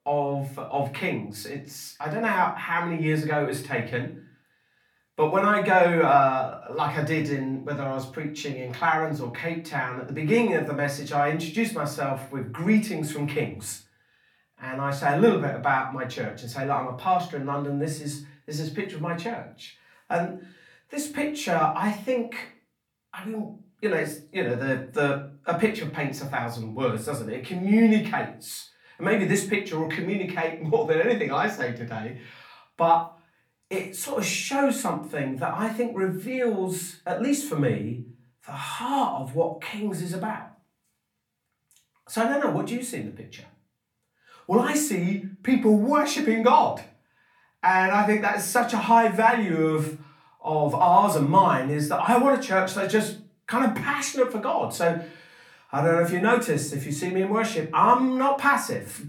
of, of Kings. It's I don't know how, how many years ago it was taken, but when I go, uh, like I did in whether I was preaching in Clarence or Cape Town, at the beginning of the message, I introduce myself with greetings from Kings. And I say a little bit about my church and say, Look, I'm a pastor in London, this is, this is a picture of my church. And this picture, I think, I mean, you know, it's, you know, the the a picture paints a thousand words, doesn't it? It communicates. And maybe this picture will communicate more than anything I say today. But it sort of shows something that I think reveals at least for me the heart of what Kings is about. So I don't know, what do you see in the picture? Well, I see people worshiping God. And I think that's such a high value of of ours and mine is that I want a church that's just kind of passionate for God. So I don't know if you notice if you see me in worship, I'm not passive.